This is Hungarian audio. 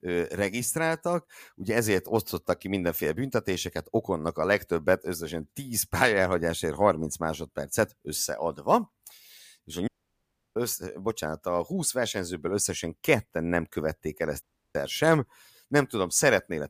ö, regisztráltak, ugye ezért osztottak ki mindenféle büntetéseket, okonnak a legtöbbet összesen 10 pályaelhagyásért 30 másodpercet összeadva. És a 83 ból bocsánat, a 20 versenyzőből összesen ketten nem követték el ezt egyszer sem. Nem tudom, szeretnél le